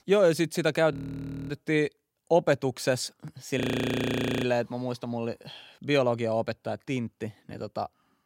Joo, ja sitten sitä käytettiin opetuksessa silleen, että mä muistan, mulla biologia opettaja Tintti, niin tota,